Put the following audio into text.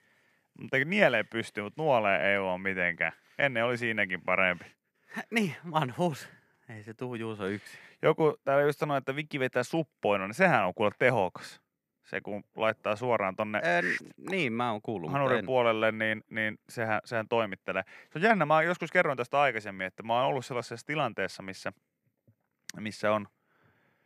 Mutta nieleen pystyy, mutta nuoleen ei vaan mitenkään. Ennen oli siinäkin parempi. Niin, vanhuus. Ei se tuu Juuso yksi. Joku täällä just sanoi, että vikki vetää suppoina, niin sehän on kuule tehokas. Se kun laittaa suoraan tonne en, niin, mä oon kuullut, hanurin tein. puolelle, niin, niin sehän, sehän, toimittelee. Se on jännä, mä joskus kerroin tästä aikaisemmin, että mä oon ollut sellaisessa tilanteessa, missä, missä on,